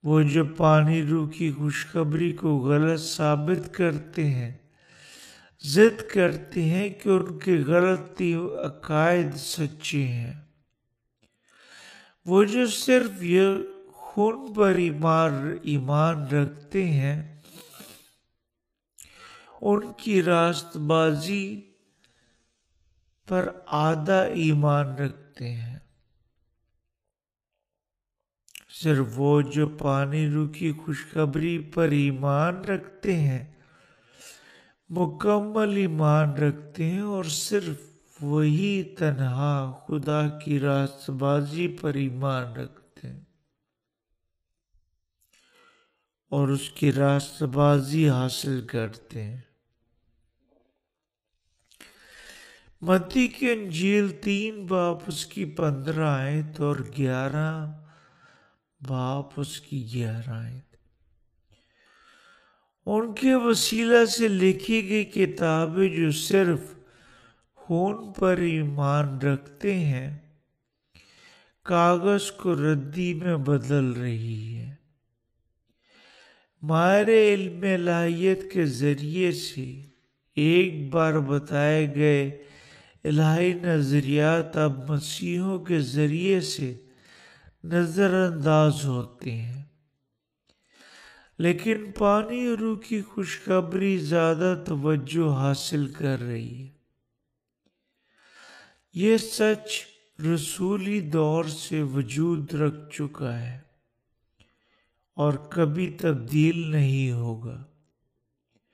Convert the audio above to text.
وہ جو پانی رو کی خوشخبری کو غلط ثابت کرتے ہیں ضد کرتے ہیں کہ ان کے غلطی عقائد سچے ہیں وہ جو صرف یہ خون پر ایمان ایمان رکھتے ہیں ان کی راست بازی پر آدھا ایمان رکھتے ہیں صرف وہ جو پانی روکی خوشخبری پر ایمان رکھتے ہیں مکمل ایمان رکھتے ہیں اور صرف وہی تنہا خدا کی راست بازی پر ایمان رکھتے ہیں اور اس کی راستہ بازی حاصل کرتے ہیں متی کے انجیل تین باپ اس کی پندرہ آئت اور گیارہ باپ اس کی گیارہ آئت ان کے وسیلہ سے لکھی گئی کتابیں جو صرف خون پر ایمان رکھتے ہیں کاغذ کو ردی میں بدل رہی ہے ماہر علم لاہیت کے ذریعے سے ایک بار بتائے گئے الہائی نظریات اب مسیحوں کے ذریعے سے نظر انداز ہوتے ہیں لیکن پانی اور رو کی خوشخبری زیادہ توجہ حاصل کر رہی ہے یہ سچ رسولی دور سے وجود رکھ چکا ہے اور کبھی تبدیل نہیں ہوگا